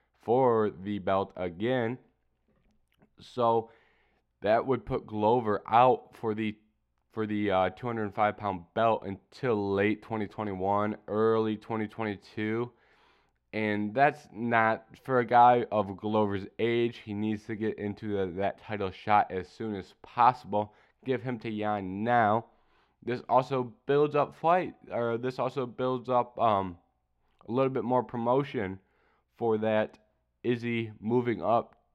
for the belt again. So that would put Glover out for the for the 205 uh, pound belt until late 2021 early 2022 and that's not for a guy of glover's age he needs to get into the, that title shot as soon as possible give him to yan now this also builds up flight or this also builds up um, a little bit more promotion for that izzy moving up